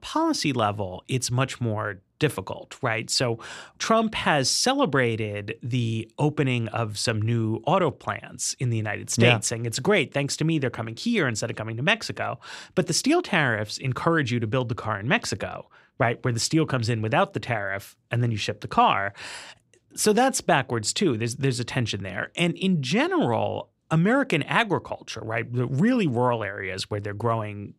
policy level, it's much more difficult, right? So, Trump has celebrated the opening of some new auto plants in the United States, yeah. saying it's great, thanks to me, they're coming here instead of coming to Mexico. But the steel tariffs encourage you to build the car in Mexico, right? Where the steel comes in without the tariff and then you ship the car. So that's backwards too. There's there's a tension there. And in general, American agriculture, right, the really rural areas where they're growing